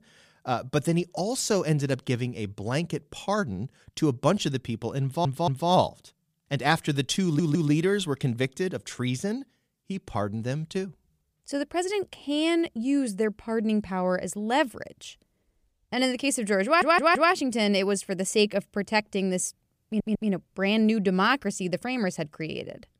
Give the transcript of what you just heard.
uh, but then he also ended up giving a blanket pardon to a bunch of the people involved. And after the two leaders were convicted of treason, he pardoned them too. So, the president can use their pardoning power as leverage. And in the case of George Washington, it was for the sake of protecting this, you know, brand new democracy the framers had created.